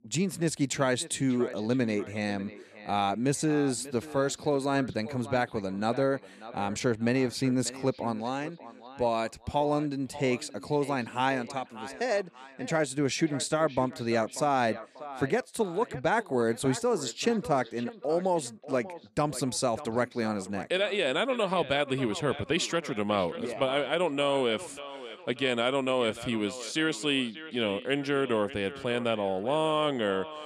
Gene Snitsky tries to eliminate him, uh, misses the first clothesline, but then comes back with another. Uh, I'm sure many have seen this clip online, but Paul London takes a clothesline high on top of his head and tries to do a shooting star bump to the outside, forgets to look backwards, so he still has his chin tucked and almost like dumps himself directly on his neck. And I, yeah, and I don't know how badly he was hurt, but they stretchered him out. Yeah. But I, I don't know if. Again, I don't know if he was seriously, you know, injured or if they had planned that all along, or